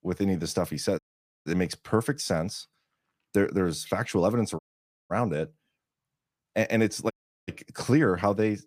with any of the stuff he says. It makes perfect sense. There there's factual evidence around it, and, and it's like clear how they